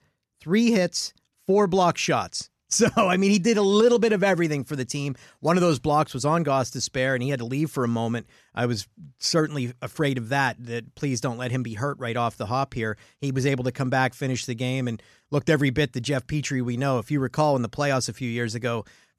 three hits, four block shots. So I mean, he did a little bit of everything for the team. One of those blocks was on Goss despair, and he had to leave for a moment. I was certainly afraid of that. That please don't let him be hurt right off the hop here. He was able to come back, finish the game, and looked every bit the Jeff Petrie we know. If you recall, in the playoffs a few years ago.